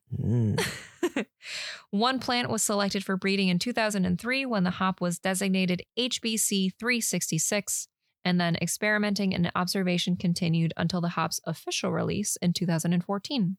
Mm. One plant was selected for breeding in 2003 when the hop was designated HBC366, and then experimenting and observation continued until the hop's official release in 2014.